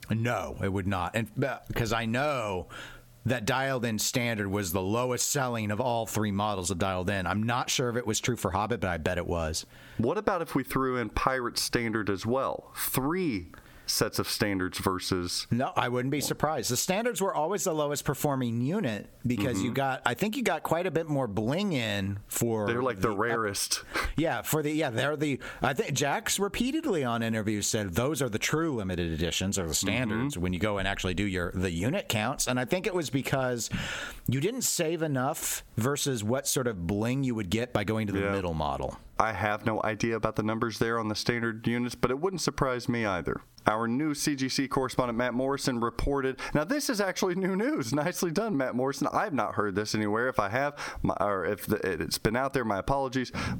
No, it would not. And because I know that dialed in standard was the lowest selling of all three models of dialed in. I'm not sure if it was true for Hobbit, but I bet it was. What about if we threw in Pirate standard as well? Three sets of standards versus No, I wouldn't be surprised. The standards were always the lowest performing unit because mm-hmm. you got I think you got quite a bit more bling in for They're like the, the rarest. Ep- yeah, for the yeah, they're the I think Jack's repeatedly on interviews said those are the true limited editions or the standards mm-hmm. when you go and actually do your the unit counts. And I think it was because you didn't save enough versus what sort of bling you would get by going to the yeah. middle model. I have no idea about the numbers there on the standard units, but it wouldn't surprise me either. Our new CGC correspondent Matt Morrison reported. Now, this is actually new news. Nicely done, Matt Morrison. I've not heard this anywhere. If I have, or if the, it's been out there, my apologies.